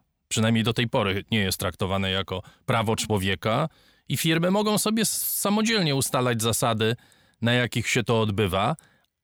przynajmniej do tej pory nie jest traktowane jako prawo człowieka, i firmy mogą sobie samodzielnie ustalać zasady, na jakich się to odbywa,